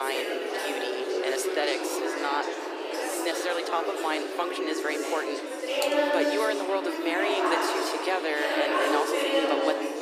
and beauty and aesthetics is not. Necessarily top of mind, function is very important. But you are in the world of marrying the two together, and, and also thinking about what